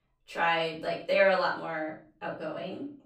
tried like they are a lot more outgoing